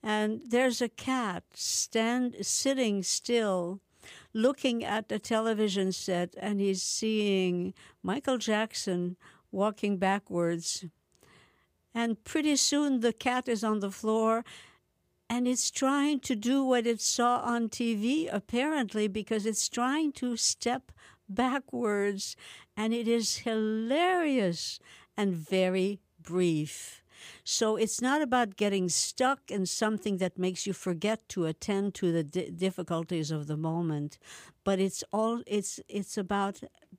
And there's a cat stand sitting still looking at the television set and he's seeing Michael Jackson walking backwards and pretty soon the cat is on the floor and it's trying to do what it saw on TV apparently because it's trying to step backwards and it is hilarious and very brief so it's not about getting stuck in something that makes you forget to attend to the d- difficulties of the moment but it's all it's it's about